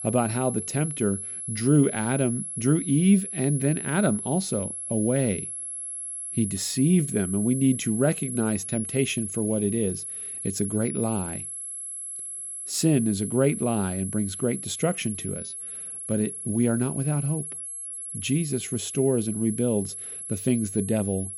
about how the tempter drew adam drew eve and then adam also away he deceived them and we need to recognize temptation for what it is it's a great lie sin is a great lie and brings great destruction to us. but it, we are not without hope jesus restores and rebuilds the things the devil